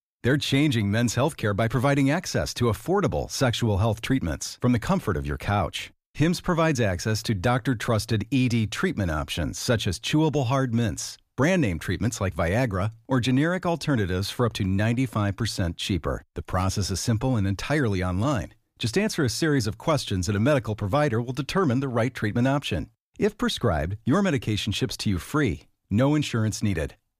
they're changing men's health care by providing access to affordable sexual health treatments from the comfort of your couch hims provides access to doctor trusted ed treatment options such as chewable hard mints brand name treatments like viagra or generic alternatives for up to 95% cheaper the process is simple and entirely online just answer a series of questions and a medical provider will determine the right treatment option. If prescribed, your medication ships to you free, no insurance needed.